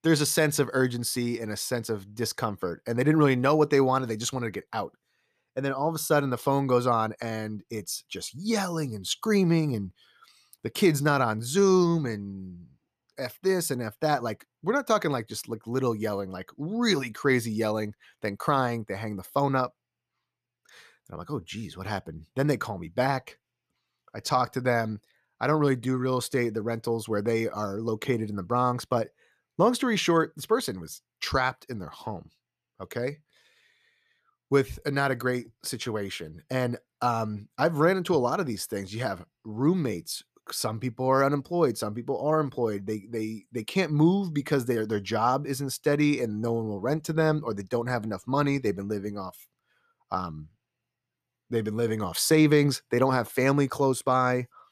There's a sense of urgency and a sense of discomfort, and they didn't really know what they wanted. They just wanted to get out. And then all of a sudden, the phone goes on and it's just yelling and screaming, and the kid's not on Zoom and f this and f that. Like we're not talking like just like little yelling, like really crazy yelling, then crying. They hang the phone up, and I'm like, oh geez, what happened? Then they call me back. I talk to them. I don't really do real estate, the rentals where they are located in the Bronx, but. Long story short, this person was trapped in their home, okay with a, not a great situation. And um, I've ran into a lot of these things. You have roommates. Some people are unemployed. Some people are employed. they, they, they can't move because their their job isn't steady and no one will rent to them or they don't have enough money. They've been living off um, they've been living off savings. They don't have family close by,